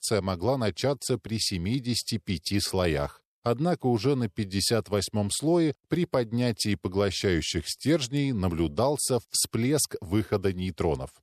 могла начаться при 75 слоях однако уже на 58-м слое при поднятии поглощающих стержней наблюдался всплеск выхода нейтронов.